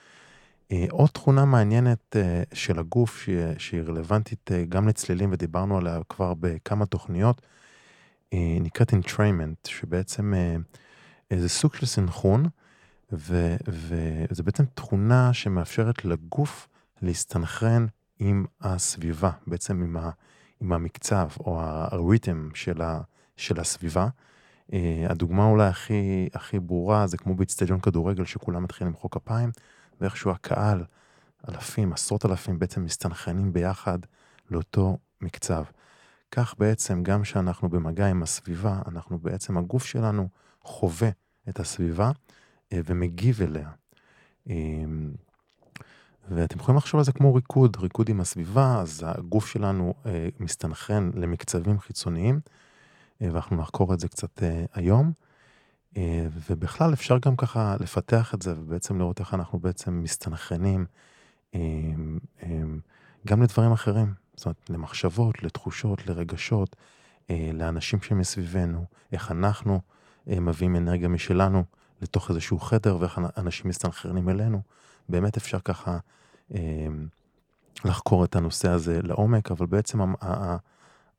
עוד תכונה מעניינת של הגוף שהיא רלוונטית גם לצלילים ודיברנו עליה כבר בכמה תוכניות. נקראת Entrainment, שבעצם זה סוג של סנכרון, וזה בעצם תכונה שמאפשרת לגוף להסתנכרן עם הסביבה, בעצם עם המקצב או הריתם של הסביבה. הדוגמה אולי הכי, הכי ברורה זה כמו באצטדיון כדורגל שכולם מתחילים למחוא כפיים, ואיכשהו הקהל, אלפים, עשרות אלפים בעצם מסתנכרנים ביחד לאותו מקצב. כך בעצם גם שאנחנו במגע עם הסביבה, אנחנו בעצם, הגוף שלנו חווה את הסביבה ומגיב אליה. ואתם יכולים לחשוב על זה כמו ריקוד, ריקוד עם הסביבה, אז הגוף שלנו מסתנכרן למקצבים חיצוניים, ואנחנו נחקור את זה קצת היום. ובכלל אפשר גם ככה לפתח את זה ובעצם לראות איך אנחנו בעצם מסתנכרנים. גם לדברים אחרים, זאת אומרת, למחשבות, לתחושות, לרגשות, אה, לאנשים שמסביבנו, איך אנחנו אה, מביאים אנרגיה משלנו לתוך איזשהו חדר, ואיך אנשים מסתנכרנים אלינו. באמת אפשר ככה אה, לחקור את הנושא הזה לעומק, אבל בעצם אה, אה,